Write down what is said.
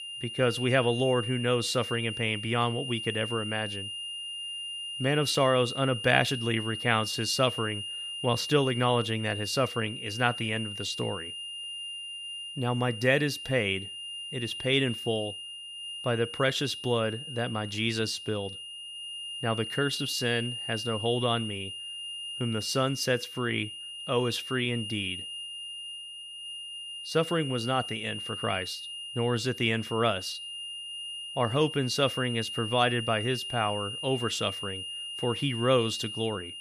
because we have a Lord who knows suffering and pain beyond what we could ever imagine. Man of sorrows unabashedly recounts his suffering while still acknowledging that his suffering is not the end of the story. Now my debt is paid, it is paid in full by the precious blood that my Jesus spilled. Now the curse of sin has no hold on me, whom the Son sets free, oh, is free indeed. Suffering was not the end for Christ, nor is it the end for us. Our hope in suffering is provided by His power over suffering, for He rose to glory.